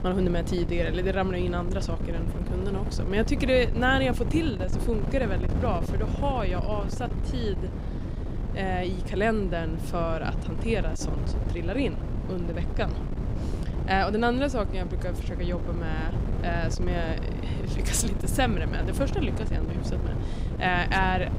man har hunnit med tidigare eller det ramlar in andra saker än från kunderna också. Men jag tycker det, när jag får till det så funkar det väldigt bra för då har jag avsatt tid eh, i kalendern för att hantera sånt som trillar in mm. under veckan. Eh, och den andra saken jag brukar försöka jobba med Eh, som jag lyckas lite sämre med, det första jag lyckas jag ändå hyfsat med, eh, är